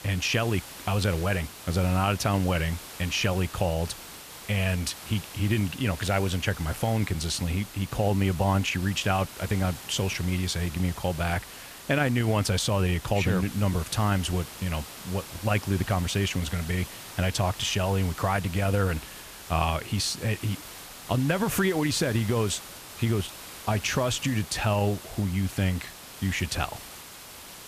And Shelly, I was at a wedding. I was at an out-of-town wedding. And Shelly called. And he, he didn't, you know, cause I wasn't checking my phone consistently. He, he called me a bunch. He reached out, I think on social media, say, hey, give me a call back. And I knew once I saw that he had called sure. her a n- number of times, what, you know, what likely the conversation was going to be. And I talked to Shelly and we cried together and, uh, he said, he, I'll never forget what he said. He goes, he goes, I trust you to tell who you think you should tell.